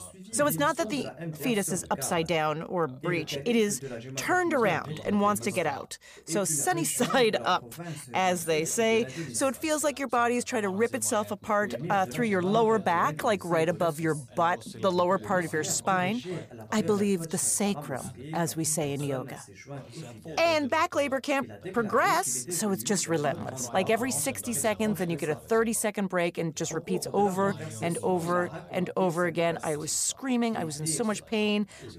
so it's not that the fetus is upside down or breach it is Turned around and wants to get out. So sunny side up, as they say. So it feels like your body is trying to rip itself apart uh, through your lower back, like right above your butt, the lower part of your spine. I believe the sacrum, as we say in yoga. And back labor camp progress so it's just relentless like every 60 seconds and you get a 30 second break and it just repeats over and over and over again i was screaming i was in so much pain